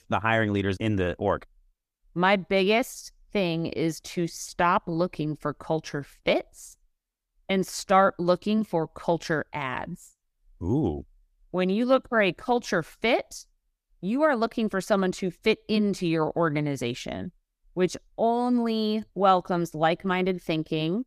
the hiring leaders in the org? My biggest... Thing is to stop looking for culture fits and start looking for culture ads ooh when you look for a culture fit you are looking for someone to fit into your organization which only welcomes like-minded thinking